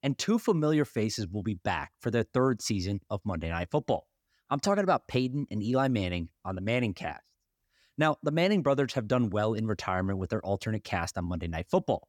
And two familiar faces will be back for their third season of Monday Night Football. I'm talking about Peyton and Eli Manning on the Manning cast. Now, the Manning brothers have done well in retirement with their alternate cast on Monday Night Football,